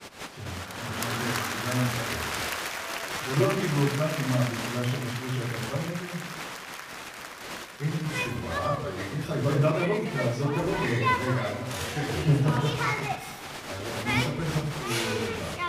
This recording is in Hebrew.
כן, אנחנו נגיע לזה בגלל המחאה. ולא קיבלו אותך, כי מה, בגלל שחשבו שאתה טראבל מייקר? אין לי תשובה, ואני אגיד לך יותר... לא, דיברת על לוגיקה, זאת הלוגיקה. כן, רגע, אז אני אספר לך את קוריוז הבא.